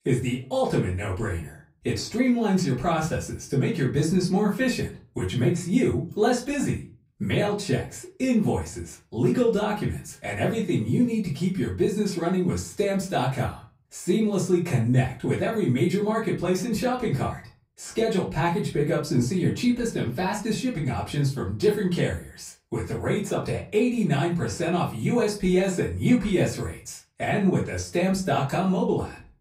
is the ultimate no brainer. It streamlines your processes to make your business more efficient, which makes you less busy. Mail checks, invoices, legal documents, and everything you need to keep your business running with Stamps.com seamlessly connect with every major marketplace and shopping cart. Schedule package pickups and see your cheapest and fastest shipping options from different carriers. With rates up to 89% off USPS and UPS rates. And with the Stamps.com mobile app,